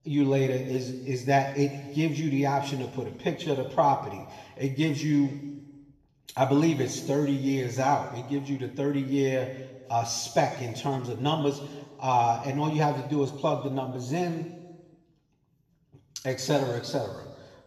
you later is is that it gives you the option to put a picture of the property it gives you I believe it's 30 years out it gives you the 30 year a uh, spec in terms of numbers uh, and all you have to do is plug the numbers in etc cetera, etc cetera.